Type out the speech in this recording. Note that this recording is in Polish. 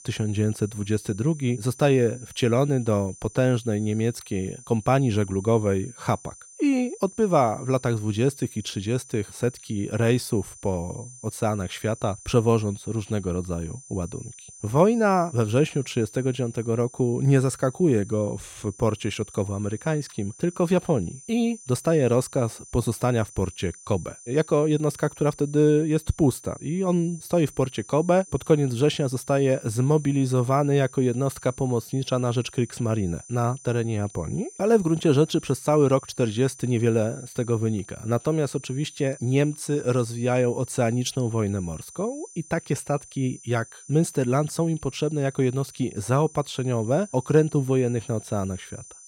1922. Zostaje wcielony do potężnej niemieckiej kompanii żeglugowej Hapag odbywa w latach dwudziestych i trzydziestych setki rejsów po oceanach świata, przewożąc różnego rodzaju ładunki. Wojna we wrześniu 1939 roku nie zaskakuje go w porcie środkowoamerykańskim, tylko w Japonii i dostaje rozkaz pozostania w porcie Kobe, jako jednostka, która wtedy jest pusta. I on stoi w porcie Kobe, pod koniec września zostaje zmobilizowany jako jednostka pomocnicza na rzecz Kriegsmarine na terenie Japonii, ale w gruncie rzeczy przez cały rok 40 nie z tego wynika. Natomiast oczywiście Niemcy rozwijają oceaniczną wojnę morską i takie statki jak Minsterland są im potrzebne jako jednostki zaopatrzeniowe okrętów wojennych na oceanach świata